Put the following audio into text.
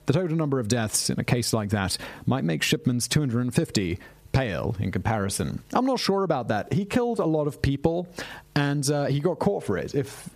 The total number of deaths in a case like that might make Shipman's 250 pale in comparison. I'm not sure about that. He killed a lot of people and uh, he got caught for it. If,